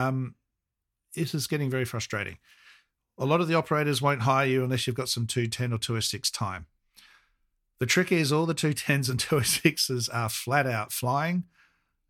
this is getting very frustrating. A lot of the operators won't hire you unless you've got some 210 or 206 time. The trick is all the 210s and 206s are flat out flying.